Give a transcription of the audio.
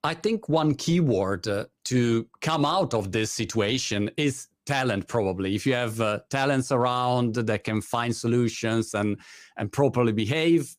I think one keyword uh, to come out of this situation is talent, probably. If you have uh, talents around that can find solutions and, and properly behave,